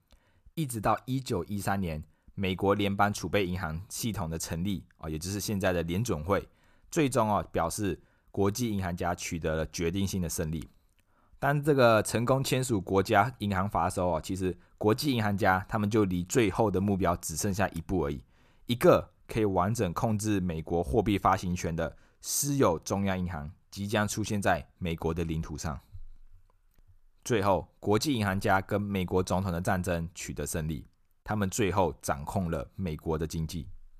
，一直到一九一三年美国联邦储备银行系统的成立啊，也就是现在的联准会，最终啊表示国际银行家取得了决定性的胜利。当这个成功签署国家银行法的时候其实国际银行家他们就离最后的目标只剩下一步而已，一个可以完整控制美国货币发行权的私有中央银行。即将出现在美国的领土上。最后，国际银行家跟美国总统的战争取得胜利，他们最后掌控了美国的经济